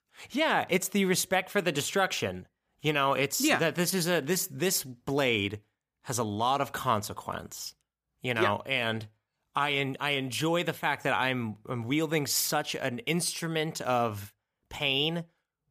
Yeah, it's the respect for the destruction. You know, it's yeah. that this is a this this blade has a lot of consequence. You know, yeah. and I in, I enjoy the fact that I'm, I'm wielding such an instrument of pain